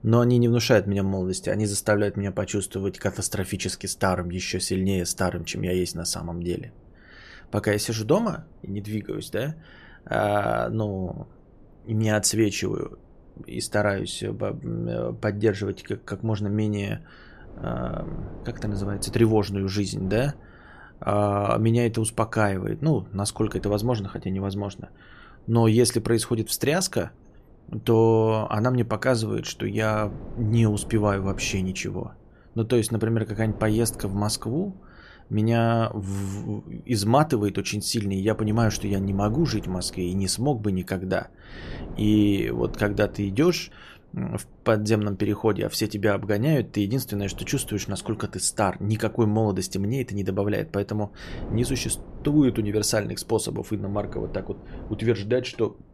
Но они не внушают меня молодости, они заставляют меня почувствовать катастрофически старым, еще сильнее старым, чем я есть на самом деле. Пока я сижу дома и не двигаюсь, да, а, ну, не отсвечиваю и стараюсь поддерживать как, как можно менее как это называется, тревожную жизнь, да, меня это успокаивает, ну, насколько это возможно, хотя невозможно, но если происходит встряска, то она мне показывает, что я не успеваю вообще ничего, ну, то есть, например, какая-нибудь поездка в Москву, меня изматывает очень сильно, и я понимаю, что я не могу жить в Москве и не смог бы никогда, и вот когда ты идешь, в подземном переходе, а все тебя обгоняют, ты единственное, что чувствуешь, насколько ты стар. Никакой молодости мне это не добавляет. Поэтому не существует универсальных способов Инна Маркова так вот утверждать, что